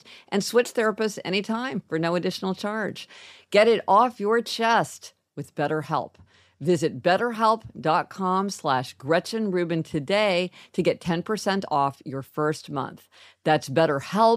and switch therapists anytime for no additional charge. Get it off your chest with BetterHelp. Visit BetterHelp.com/slash/GretchenRubin today to get 10% off your first month. That's